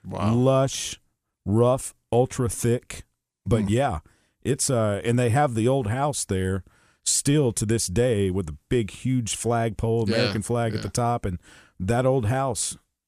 wow. lush, rough, ultra thick. But mm. yeah, it's. Uh, and they have the old house there still to this day with the big, huge flagpole, American yeah, flag yeah. at the top. And that old house